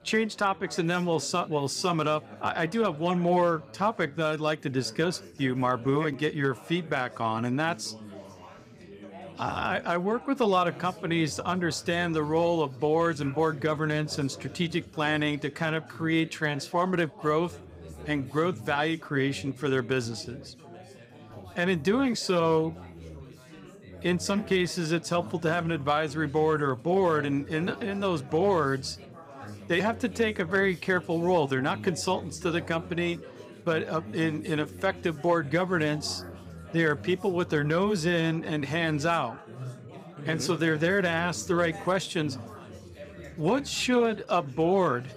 change topics and then we'll, su- we'll sum it up. I, I do have one more topic that I'd like to discuss with you, Marbu, and get your feedback on. And that's uh, I, I work with a lot of companies to understand the role of boards and board governance and strategic planning to kind of create transformative growth and growth value creation for their businesses and in doing so in some cases it's helpful to have an advisory board or a board and in, in those boards they have to take a very careful role they're not consultants to the company but in, in effective board governance they are people with their nose in and hands out mm-hmm. and so they're there to ask the right questions what should a board